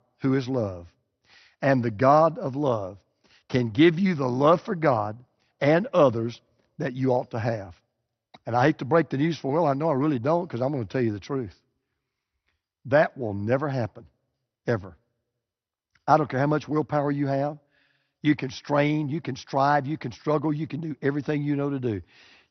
who is love and the God of love can give you the love for God and others that you ought to have. And I hate to break the news for, well, I know I really don't because I'm going to tell you the truth. That will never happen, ever. I don't care how much willpower you have, you can strain, you can strive, you can struggle, you can do everything you know to do.